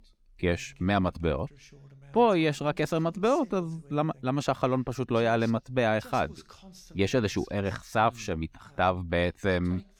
כי יש 100 מטבעות פה יש רק 10 מטבעות אז למה למה שהחלון פשוט לא יעלה מטבע אחד יש איזשהו ערך סף שמתחתיו בעצם